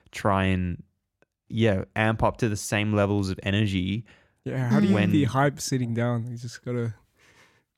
try and yeah amp up to the same levels of energy. Yeah, how do when- you the hype sitting down? You just gotta.